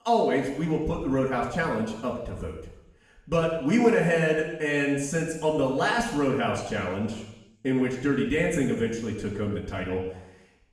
always, we will put the Roadhouse Challenge up to vote. But we went ahead and since on the last Roadhouse Challenge, in which Dirty Dancing eventually took home the title,